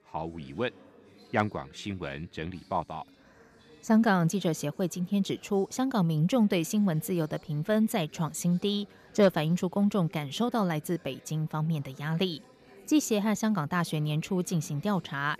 毫无疑问。央广新闻整理报道。香港记者协会今天指出，香港民众对新闻自由的评分再创新低，这反映出公众感受到来自北京方面的压力。记协和香港大学年初进行调查